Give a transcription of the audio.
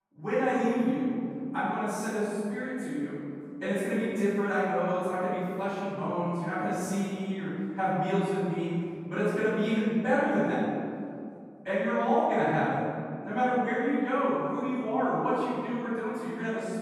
"When I leave you, I'm going to send a spirit to you, and it's going to be different. I know it's not going to be flesh and bones. You're not going to see me or have meals with me, but it's going to be even better than that. And you're all going to have it. No matter where you go, who you are, or what you do or don't do, you're gonna have a